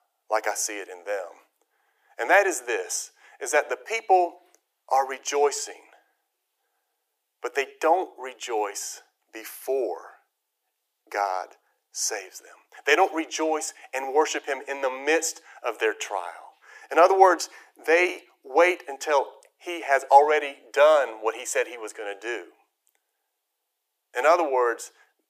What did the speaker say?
like i see it in them and that is this is that the people are rejoicing but they don't rejoice before god saves them they don't rejoice and worship him in the midst of their trial in other words they wait until he has already done what he said he was going to do in other words